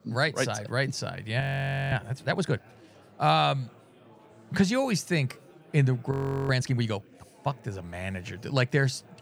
right, right side, side, right side. Yeah, that's that was good. Um, because you always think in the grand scheme, where you go, what the fuck does a manager do? like? They're